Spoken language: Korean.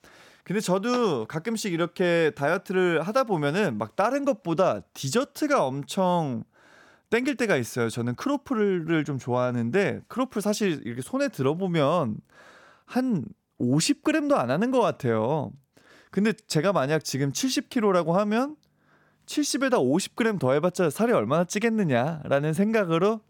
근데 저도 가끔씩 이렇게 다이어트를 하다 보면은 막 다른 것보다 디저트가 엄청 땡길 때가 있어요. 저는 크로플을 좀 좋아하는데, 크로플 사실 이렇게 손에 들어보면 한 50g도 안 하는 것 같아요. 근데 제가 만약 지금 70kg라고 하면 70에다 50g 더 해봤자 살이 얼마나 찌겠느냐라는 생각으로